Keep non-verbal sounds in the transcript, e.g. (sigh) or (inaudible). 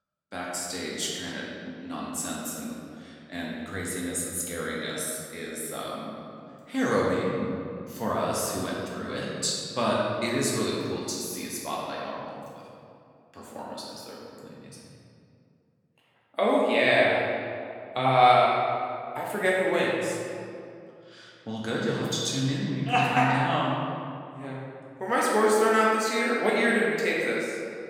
backstage kind of nonsense and and craziness and scariness is um, harrowing for us who went through it, but. It is really cool to see a spotlight on all of the performers because they're really amazing. Oh yeah. Uh I forget who wins. Well, good. You'll have to tune in and you can (laughs) find out. Yeah. Were my scores thrown out this year? What year did we tape this?